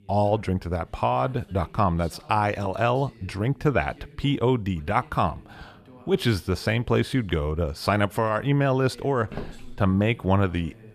alldrinktothatpod.com that's ill drink to that pod.com which is the same place you'd go to sign up for our email list or to make one of the